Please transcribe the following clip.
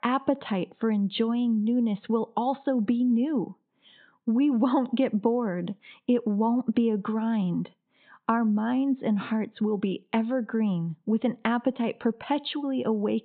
appetite for enjoying newness will also be new. We won't get bored. It won't be a grind. Our minds and hearts will be evergreen with an appetite perpetually